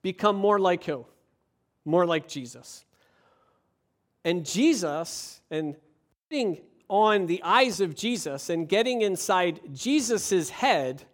become more like who? More like Jesus. And Jesus, and sitting on the eyes of Jesus and getting inside Jesus' head,